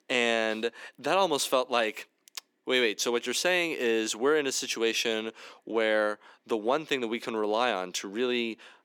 And that almost felt like, Wait, wait. So what you're saying is we're in a situation where the one thing that we can rely on to really